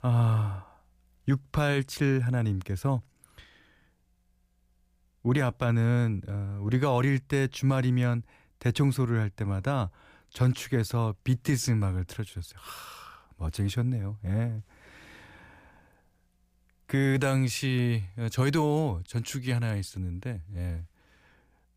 아, 687 하나님께서 우리 아빠는 우리가 어릴 때 주말이면 대청소를 할 때마다 전축에서 비트스 막을 틀어 주셨어요. 멋멋이셨네요 예. 그 당시 저희도 전축이 하나 있었는데 예.